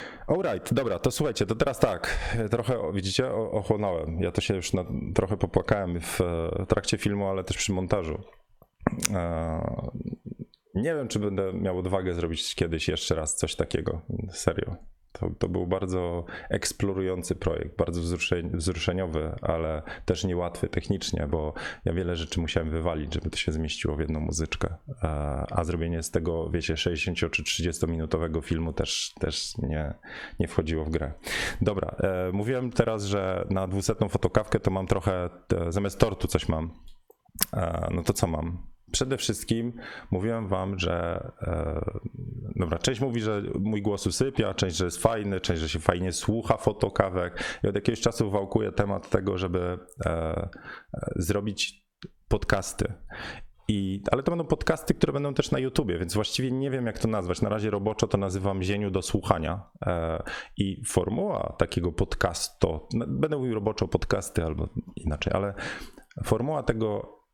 Alright, dobra. To słuchajcie, to teraz tak. Trochę widzicie, ochłonąłem. Ja to się już na, trochę popłakałem w trakcie filmu, ale też przy montażu. Nie wiem, czy będę miał odwagę zrobić kiedyś jeszcze raz coś takiego, serio. To, to był bardzo eksplorujący projekt, bardzo wzruszeń, wzruszeniowy, ale też niełatwy technicznie, bo ja wiele rzeczy musiałem wywalić, żeby to się zmieściło w jedną muzyczkę. E, a zrobienie z tego, wiecie, 60- czy 30-minutowego filmu też, też nie, nie wchodziło w grę. Dobra, e, mówiłem teraz, że na dwusetną fotokawkę to mam trochę, te, zamiast tortu coś mam. E, no to co mam? Przede wszystkim mówiłem wam, że. E, Dobra, część mówi, że mój głos usypia, część, że jest fajny, część, że się fajnie słucha fotokawek. I od jakiegoś czasu wałkuję temat tego, żeby e, zrobić podcasty. I, ale to będą podcasty, które będą też na YouTubie, więc właściwie nie wiem, jak to nazwać. Na razie roboczo to nazywam zieniu do słuchania. E, I formuła takiego podcastu, no, będę mówił roboczo, podcasty albo inaczej, ale formuła tego